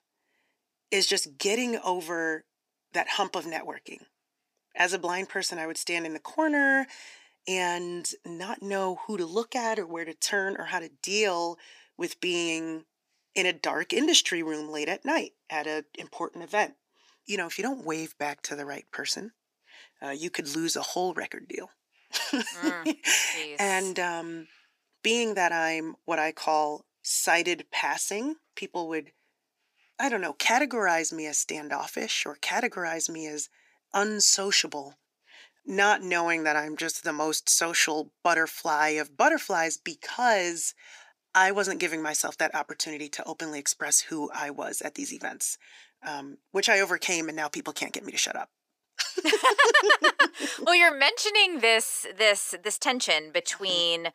is just getting over that hump of networking. As a blind person, I would stand in the corner and not know who to look at or where to turn or how to deal with being in a dark industry room late at night at an important event. You know, if you don't wave back to the right person, uh, you could lose a whole record deal. mm, <geez. laughs> and um, being that I'm what I call sighted passing, people would, I don't know, categorize me as standoffish or categorize me as unsociable, not knowing that I'm just the most social butterfly of butterflies because I wasn't giving myself that opportunity to openly express who I was at these events, um, which I overcame. And now people can't get me to shut up. well you're mentioning this this this tension between